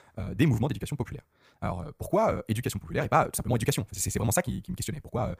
euh, des mouvements d'éducation populaire. Alors, euh, pourquoi euh, éducation populaire et pas euh, tout simplement éducation enfin, c'est, c'est vraiment ça qui, qui me questionnait. Pourquoi